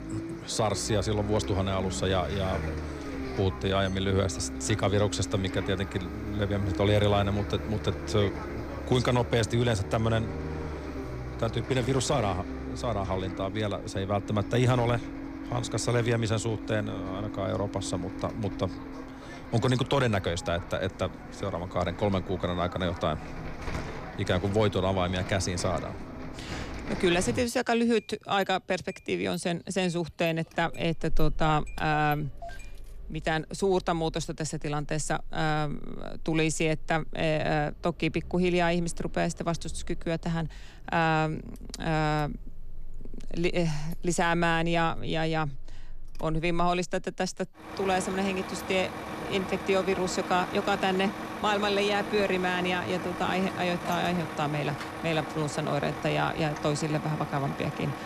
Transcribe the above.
SARSia silloin vuosituhannen alussa ja, ja puhuttiin aiemmin lyhyesti sikaviruksesta, mikä tietenkin leviämisestä oli erilainen, mutta, mutta et, kuinka nopeasti yleensä tämmöinen, tyyppinen virus saadaan, saadaan hallintaa vielä, se ei välttämättä ihan ole hanskassa leviämisen suhteen, ainakaan Euroopassa, mutta, mutta Onko niin todennäköistä, että, että seuraavan kahden, kolmen kuukauden aikana jotain ikään kuin voiton avaimia käsiin saadaan? No kyllä se mm. tietysti aika lyhyt aika perspektiivi on sen, sen suhteen, että, että tota, mitään suurta muutosta tässä tilanteessa tulisi. Että toki pikkuhiljaa ihmiset rupeaa vastustuskykyä tähän lisäämään ja, ja, ja on hyvin mahdollista, että tästä tulee semmoinen hengitystieinfektiovirus, joka, joka tänne maailmalle jää pyörimään ja, ja tota aihe, aiheuttaa, aiheuttaa, meillä, meillä flunssan oireita ja, ja, toisille vähän vakavampiakin